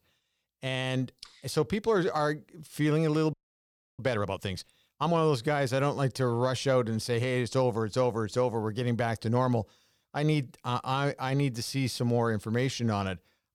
and. So, people are, are feeling a little better about things. I'm one of those guys, I don't like to rush out and say, Hey, it's over, it's over, it's over. We're getting back to normal. I need, I, I need to see some more information on it.